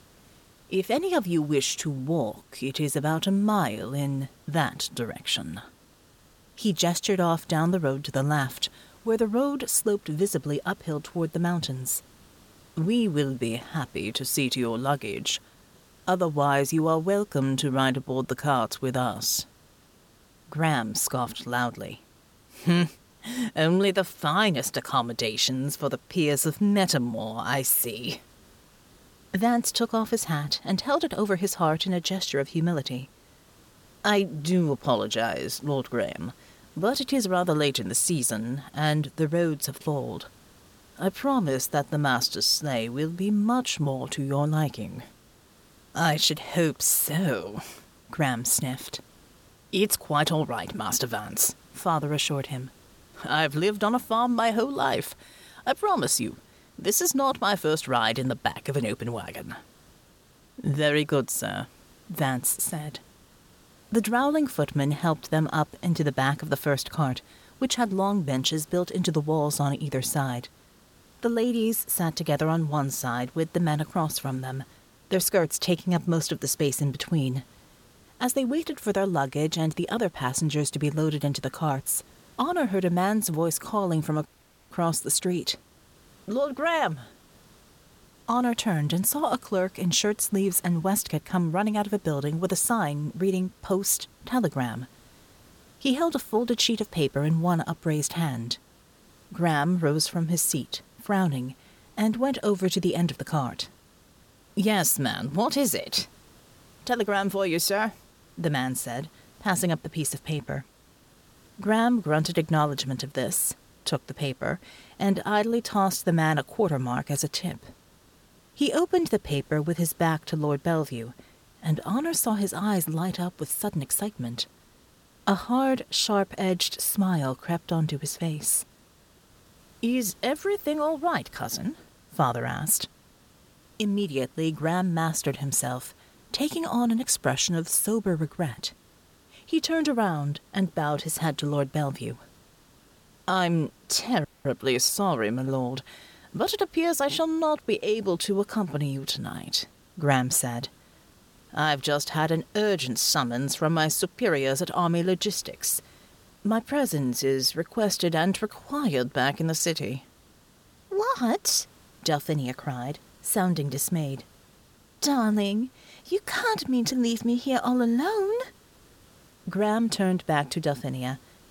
If any of you wish to walk, it is about a mile in that direction. He gestured off down the road to the left, where the road sloped visibly uphill toward the mountains. We will be happy to see to your luggage. Otherwise, you are welcome to ride aboard the carts with us." Graham scoffed loudly. "Only the finest accommodations for the peers of Metamore, I see." Vance took off his hat and held it over his heart in a gesture of humility. "I do apologize, Lord Graham, but it is rather late in the season, and the roads have thawed. I promise that the master's sleigh will be much more to your liking. I should hope so, Graham sniffed. It's quite all right, Master Vance, Father assured him. I've lived on a farm my whole life. I promise you, this is not my first ride in the back of an open wagon. Very good, sir, Vance said. The drowling footman helped them up into the back of the first cart, which had long benches built into the walls on either side. The ladies sat together on one side with the men across from them, their skirts taking up most of the space in between. As they waited for their luggage and the other passengers to be loaded into the carts, Honor heard a man's voice calling from across the street: "Lord Graham!" Honor turned and saw a clerk in shirt sleeves and waistcoat come running out of a building with a sign reading: Post, Telegram. He held a folded sheet of paper in one upraised hand. Graham rose from his seat, frowning, and went over to the end of the cart. Yes, man, what is it? Telegram for you, sir. The man said, passing up the piece of paper. Graham grunted acknowledgment of this, took the paper, and idly tossed the man a quarter mark as a tip. He opened the paper with his back to Lord Bellevue, and Honor saw his eyes light up with sudden excitement. A hard, sharp-edged smile crept onto his face. Is everything all right, cousin? Father asked. Immediately, Graham mastered himself, taking on an expression of sober regret. He turned around and bowed his head to Lord Bellevue. I'm terribly sorry, my lord, but it appears I shall not be able to accompany you tonight, Graham said. I've just had an urgent summons from my superiors at Army Logistics- my presence is requested and required back in the city. What? Dauphinia cried, sounding dismayed. Darling, you can't mean to leave me here all alone. Graham turned back to Dauphinia,